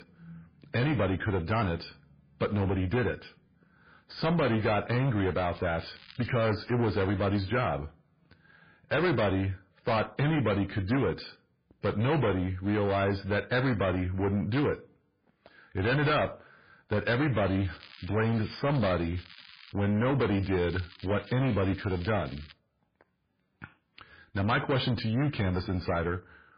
Anybody could have done it, but nobody did it. Somebody got angry about that because it was everybody's job. Everybody thought anybody could do it, but nobody realized that everybody wouldn't do it. It ended up that everybody blamed somebody when nobody did what anybody could have done. Now, my question to you, Canvas Insider,